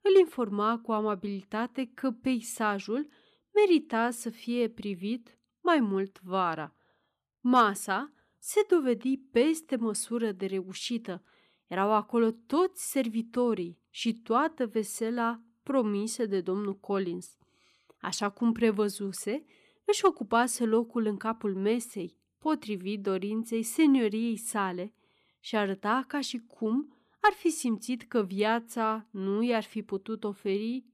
îl informa cu amabilitate că peisajul merita să fie privit mai mult vara. Masa se dovedi peste măsură de reușită, erau acolo toți servitorii și toată vesela promise de domnul Collins. Așa cum prevăzuse, își ocupase locul în capul mesei, potrivit dorinței, senioriei sale, și arăta ca și cum ar fi simțit că viața nu i-ar fi putut oferi